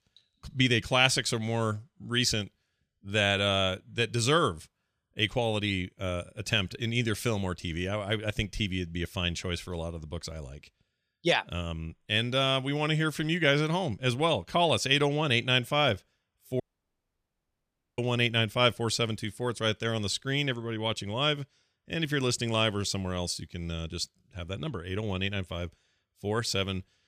be they classics or more recent that uh, that deserve a quality uh, attempt in either film or TV. I, I, I think TV would be a fine choice for a lot of the books I like. Yeah. Um, and uh, we want to hear from you guys at home as well. Call us 801-895-4724. 801-895-4724. It's right there on the screen. Everybody watching live and if you're listening live or somewhere else you can uh, just have that number